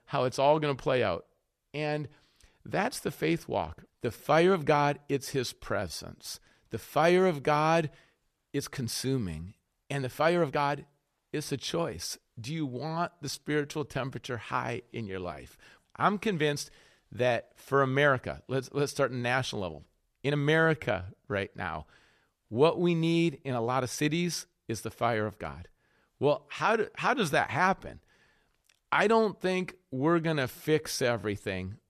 how it's all going to play out and that's the faith walk the fire of god it's his presence the fire of god is consuming and the fire of god is a choice. Do you want the spiritual temperature high in your life? I'm convinced that for America, let's let's start national level. In America right now, what we need in a lot of cities is the fire of god. Well, how do, how does that happen? I don't think we're going to fix everything